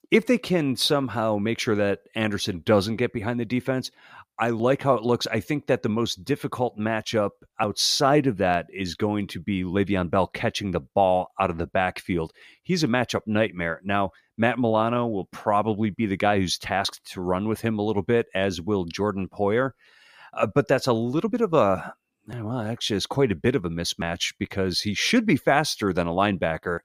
if they can somehow make sure that Anderson doesn't get behind the defense, I like how it looks. I think that the most difficult matchup outside of that is going to be Le'Veon Bell catching the ball out of the backfield. He's a matchup nightmare. Now Matt Milano will probably be the guy who's tasked to run with him a little bit, as will Jordan Poyer. Uh, but that's a little bit of a well actually it's quite a bit of a mismatch because he should be faster than a linebacker